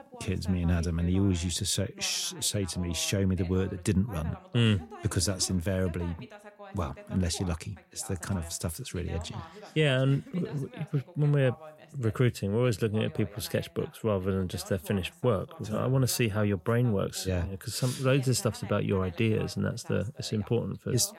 kids me and adam and he always used to say, sh- say to me show me the word that didn't run mm. because that's invariably well unless you're lucky it's the kind of stuff that's really edgy yeah and when we're Recruiting, we're always looking at people's sketchbooks rather than just their finished work. Right. Like, I want to see how your brain works, because yeah. you know, some loads of stuffs about your ideas, and that's the it's important for. It's,